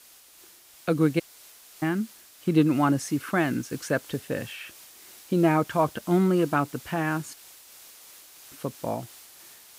A gregarious man, he didn't want to see friends except to fish. He now talked only about the past, and football.